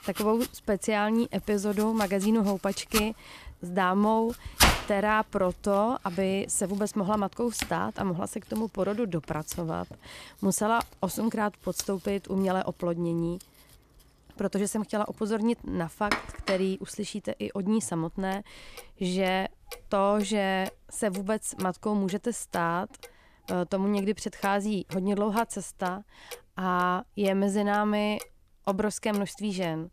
takovou speciální epizodu Magazínu Houpačky s dámou, která proto, aby se vůbec mohla matkou stát a mohla se k tomu porodu dopracovat, musela osmkrát podstoupit umělé oplodnění. Protože jsem chtěla upozornit na fakt, který uslyšíte i od ní samotné: že to, že se vůbec matkou můžete stát, tomu někdy předchází hodně dlouhá cesta, a je mezi námi obrovské množství žen,